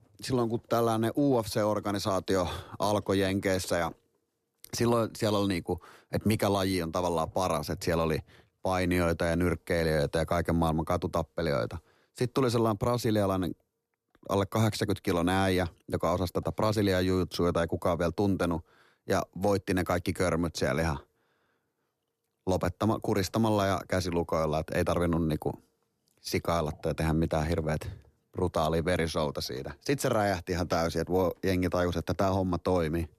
silloin, kun tällainen UFC-organisaatio alkoi Jenkeissä ja silloin siellä oli niin kuin, että mikä laji on tavallaan paras, että siellä oli painijoita ja nyrkkeilijöitä ja kaiken maailman katutappelijoita. Sitten tuli sellainen brasilialainen alle 80 kilon äijä, joka osasi tätä Brasilian jujutsua, jota ei kukaan vielä tuntenut, ja voitti ne kaikki körmyt siellä ihan lopettama, kuristamalla ja käsilukoilla, että ei tarvinnut niinku sikailla tai tehdä mitään hirveätä brutaalia verisolta siitä. Sitten se räjähti ihan täysin, että jengi tajusi, että tämä homma toimii.